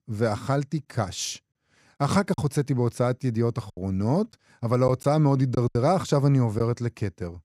ואכלתי קש. אחר כך הוצאתי בהוצאת ידיעות אחרונות, אבל ההוצאה מאוד הידרדרה, עכשיו אני עוברת לכתר.